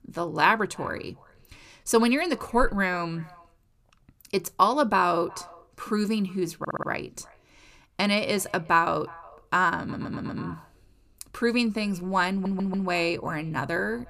the laboratory. So when you're in the courtroom, it's all about proving who's right, and it is about um, proving things one way or another.